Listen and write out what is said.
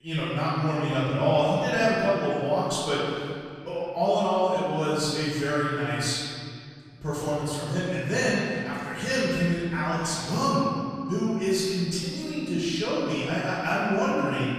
you know not warming up at all. He did have a couple of walks, but all in all, it was a very nice performance from him. And then after him came in Alex Young who is continuing to show me. I, I, I'm wondering,